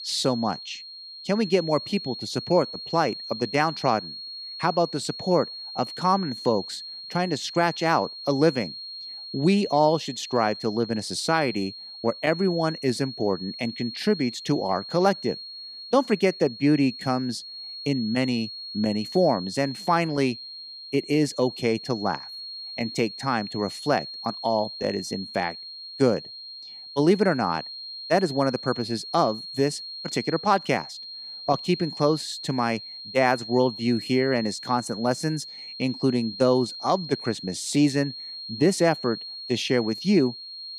so much. Can we get more people to support the plight of the downtrodden? How about the support of common folks trying to scratch out a living? We all should strive to live in a society where everyone is important and contributes to our collective. Don't forget that beauty comes in many, many forms. And finally, it is okay to laugh and take time to reflect on all that is, in fact, good. Believe it or not, that is one of the purposes of this particular podcast. While keeping close to my dad's worldview here and his constant lessons, including those of the Christmas season, this effort to share with you